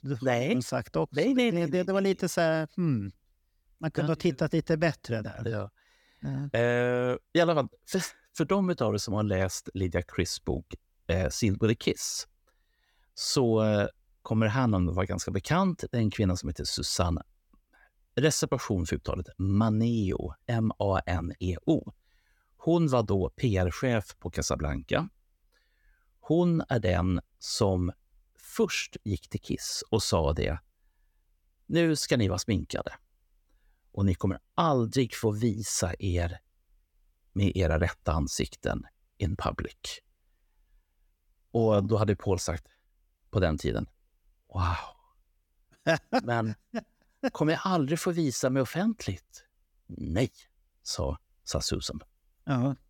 Det var lite så här... Hmm. Man kunde det, ha tittat lite bättre där. Det, ja. Ja. Uh. Uh. I alla fall, för, för de av er som har läst Lydia Criss bok uh, Seen with the kiss så uh, kommer det här vara ganska bekant. Det är en kvinna som heter Susanne. Reception för uttalet, maneo. M-a-n-e-o. Hon var då PR-chef på Casablanca. Hon är den som först gick till Kiss och sa det. Nu ska ni vara sminkade. Och ni kommer aldrig få visa er med era rätta ansikten in public. Och Då hade Paul sagt, på den tiden, wow! Men kommer jag aldrig få visa mig offentligt? Nej, sa Susan.